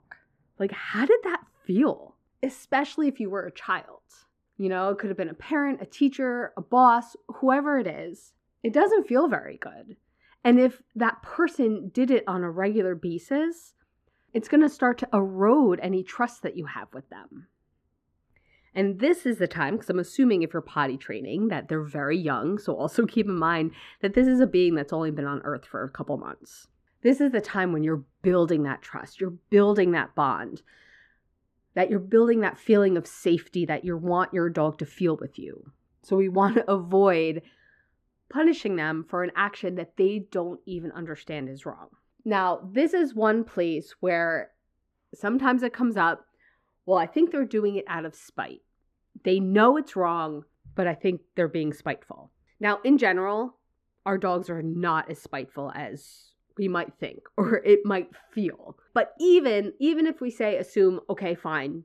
Like, how did that feel? Especially if you were a child, you know, it could have been a parent, a teacher, a boss, whoever it is. It doesn't feel very good. And if that person did it on a regular basis, it's gonna start to erode any trust that you have with them. And this is the time, because I'm assuming if you're potty training that they're very young, so also keep in mind that this is a being that's only been on earth for a couple months. This is the time when you're building that trust, you're building that bond, that you're building that feeling of safety that you want your dog to feel with you. So we wanna avoid punishing them for an action that they don't even understand is wrong. Now, this is one place where sometimes it comes up, well, I think they're doing it out of spite. They know it's wrong, but I think they're being spiteful. Now, in general, our dogs are not as spiteful as we might think or it might feel. But even even if we say assume, okay, fine,